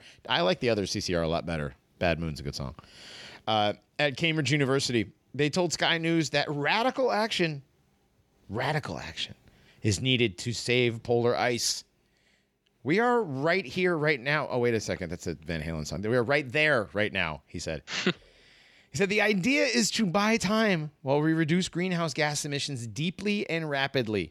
I like the other CCR a lot better. Bad Moon's a good song. Uh, at Cambridge University. They told Sky News that radical action, radical action, is needed to save polar ice. We are right here right now. Oh, wait a second. That's a Van Halen song. We are right there right now, he said. he said the idea is to buy time while we reduce greenhouse gas emissions deeply and rapidly.